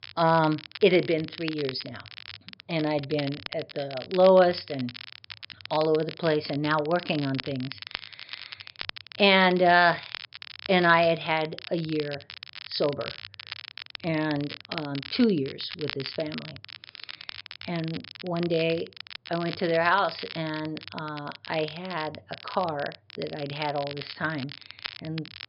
it had been three years now, and I'd been at the lowest and all over the place and now working on things, and, uh, and I had had a year sober and um, two years with this family, and one day I went to their house, and uh, I had a car that I'd had all this time, and